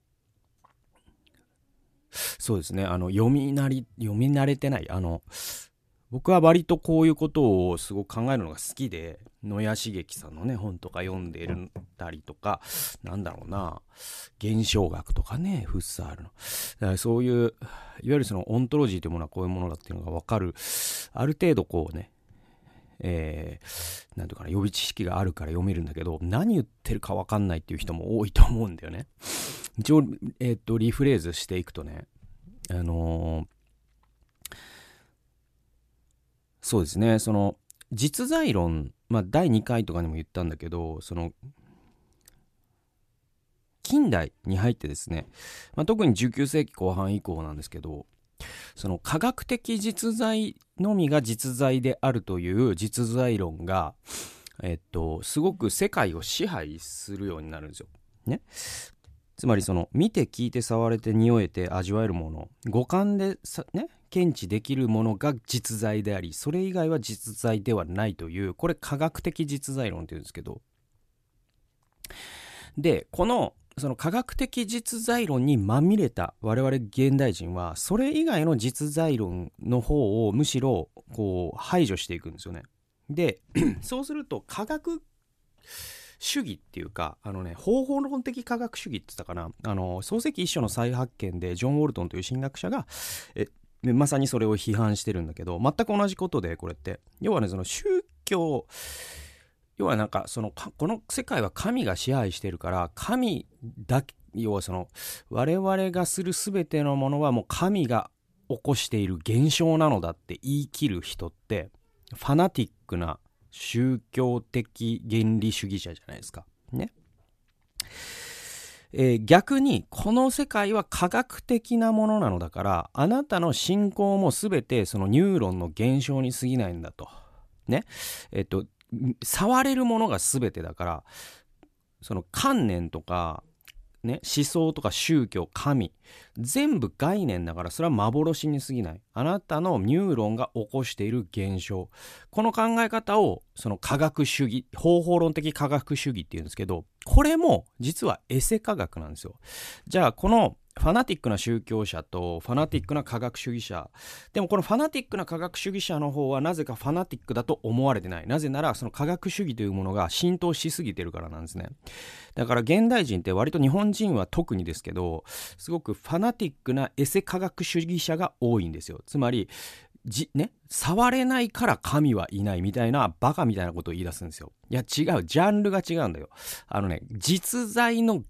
そうですね、あの、読みなり、読み慣れてない、あの、僕は割とこういうことをすごく考えるのが好きで、野谷茂樹さんのね、本とか読んでるんだりとか、なんだろうな、現象学とかね、フッサーの。そういう、いわゆるそのオントロジーというものはこういうものだっていうのがわかる。ある程度こうね、えー、なんとかな、予備知識があるから読めるんだけど、何言ってるかわかんないっていう人も多いと思うんだよね。一応、えっ、ー、と、リフレーズしていくとね、あのー、そうですねその実在論、まあ、第2回とかにも言ったんだけどその近代に入ってですね、まあ、特に19世紀後半以降なんですけどその科学的実在のみが実在であるという実在論がえっとすごく世界を支配するようになるんですよ。ねつまりその見て聞いて触れて匂えて味わえるもの五感でさね検知でできるものが実在でありそれ以外は実在ではないというこれ科学的実在論っていうんですけどでこのその科学的実在論にまみれた我々現代人はそれ以外の実在論の方をむしろこう排除していくんですよね。で そうすると科学主義っていうかあの、ね、方法論的科学主義って言ったかな漱石一書の再発見でジョン・ウォルトンという神学者が「えまさにそれを批判してるんだけど全く同じことでこれって要はねその宗教要はなんかそのかこの世界は神が支配してるから神だけ要はその我々がする全てのものはもう神が起こしている現象なのだって言い切る人ってファナティックな宗教的原理主義者じゃないですかね。えー、逆にこの世界は科学的なものなのだからあなたの信仰も全てそのニューロンの減少に過ぎないんだとねえっと触れるものが全てだからその観念とか、ね、思想とか宗教神全部概念だからそれは幻に過ぎないあなたのニューロンが起こしている現象この考え方をその科学主義方法論的科学主義っていうんですけどこれも実はエセ科学なんですよ。じゃあこのファナティックな宗教者とファナティックな科学主義者。でもこのファナティックな科学主義者の方はなぜかファナティックだと思われてない。なぜならその科学主義というものが浸透しすぎてるからなんですね。だから現代人って割と日本人は特にですけど、すごくファナティックなエセ科学主義者が多いんですよ。つまり、じ、ね、触れないから神はいないみたいな、バカみたいなことを言い出すんですよ。いや、違う。ジャンルが違うんだよ。あのね、実在の